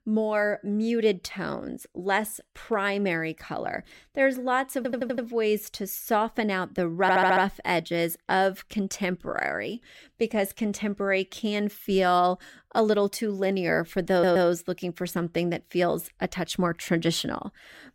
more muted tones, less primary color. There's lots of ways to soften out the rough edges of contemporary because contemporary can feel a little too linear for those looking for something that feels a touch more traditional.